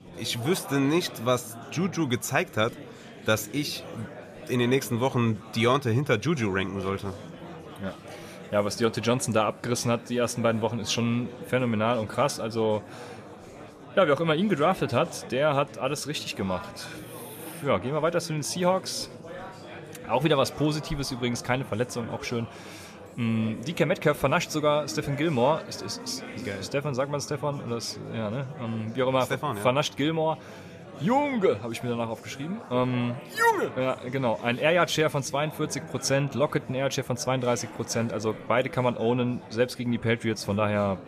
ich wüsste nicht, was Juju gezeigt hat, dass ich in den nächsten Wochen Deonte hinter Juju ranken sollte. Ja. Ja, was deonte Johnson da abgerissen hat die ersten beiden Wochen, ist schon phänomenal und krass. Also. Ja, wie auch immer ihn gedraftet hat, der hat alles richtig gemacht. Ja, gehen wir weiter zu den Seahawks. Auch wieder was Positives übrigens, keine Verletzung, auch schön. Die Metcalf vernascht sogar Stefan Gilmore. Stefan, sagt man Stefan? Oder ja, ne? Wie auch immer, ja, Stefan, ja. vernascht Gilmore. Junge, habe ich mir danach aufgeschrieben. Ähm, Junge! Ja, äh, genau. Ein Airyard share von 42%, Lockett ein Air-Share von 32%, also beide kann man ownen, selbst gegen die Patriots, von daher